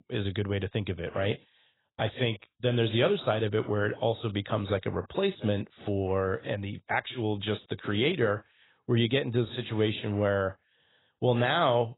is a good way to think of it, right? I think then there's the other side of it where it also becomes like a replacement for and the actual just the creator where you get into the situation where. Well, now,